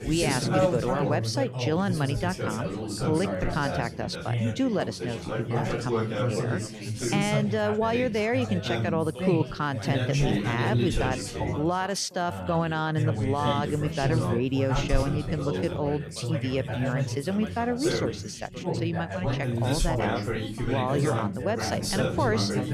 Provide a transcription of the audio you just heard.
We ask you to go to our website, jillonmoney.com, click the contact us button. Do let us know if you'd be willing to come on the air. And uh, while you're there, you can check out all the cool content that we have. We've got a lot of stuff going on in the blog, and we've got a radio show, and you can look at old TV appearances, and we've got a resources section. So you might want to check all of that out while you're on the website. And of course,